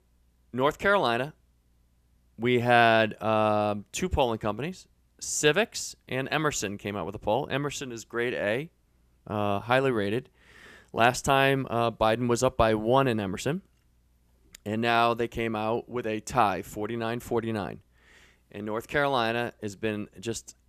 North Carolina, we had uh, two polling companies. Civics and Emerson came out with a poll. Emerson is grade A, uh, highly rated. Last time, uh, Biden was up by one in Emerson. And now they came out with a tie, 49 49. And North Carolina has been just,